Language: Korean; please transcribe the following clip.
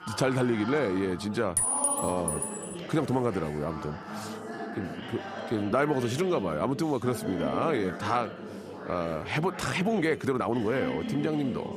잘 달리길래, 예, 진짜, 어, 그냥 도망가더라고요. 아무튼, 그, 그, 그날 먹어서 싫은가 봐요. 아무튼, 뭐, 그렇습니다. 예. 다, 어, 해본, 다 해본 게 그대로 나오는 거예요. 팀장님도.